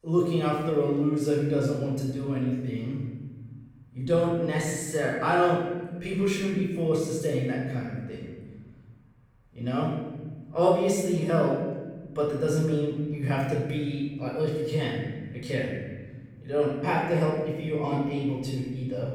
looking after a loser who doesn't want to do anything, you don't necessarily. I don't. People shouldn't be forced to stay in that kind of thing. You know? Obviously help, but that doesn't mean you have to be like well, if you can. I can. You don't have to help if you aren't able to either.